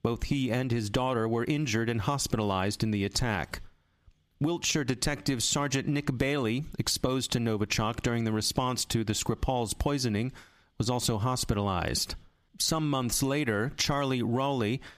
Both he and his daughter were injured and hospitalized in the attack. Wiltshire detective sergeant Nick Bailey, exposed to Novichok during the response to the Skripal's poisoning, was also hospitalized. Some months later, Charlie Rowley.